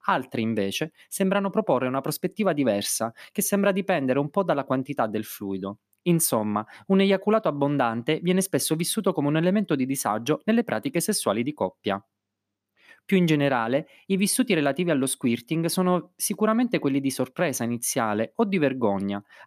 Altre invece sembrano proporre una prospettiva diversa, che sembra dipendere un po' dalla quantità del fluido. Insomma, un eiaculato abbondante viene spesso vissuto come un elemento di disagio nelle pratiche sessuali di coppia. Più in generale, i vissuti relativi allo squirting sono sicuramente quelli di sorpresa iniziale o di vergogna.